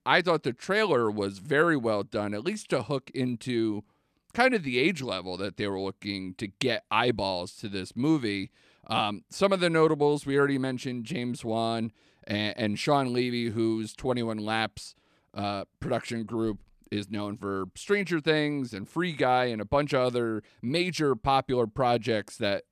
I thought the trailer was very well done. At least to hook into. Kind of the age level that they were looking to get eyeballs to this movie. Um, some of the notables, we already mentioned James Wan and, and Sean Levy, whose 21 Laps uh, production group is known for Stranger Things and Free Guy and a bunch of other major popular projects that